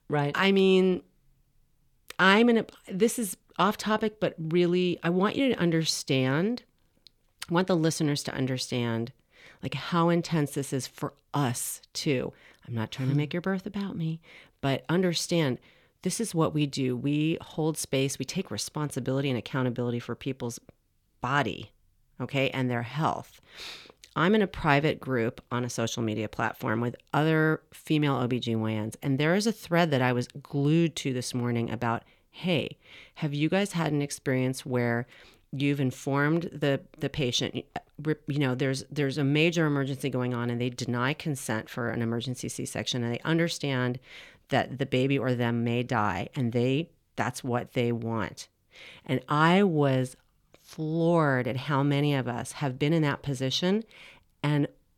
Right. I mean, i'm in a this is off topic but really i want you to understand i want the listeners to understand like how intense this is for us too i'm not trying hmm. to make your birth about me but understand this is what we do we hold space we take responsibility and accountability for people's body okay and their health I'm in a private group on a social media platform with other female OBGYNs and there is a thread that I was glued to this morning about hey have you guys had an experience where you've informed the the patient you know there's there's a major emergency going on and they deny consent for an emergency C-section and they understand that the baby or them may die and they that's what they want and I was Floored at how many of us have been in that position and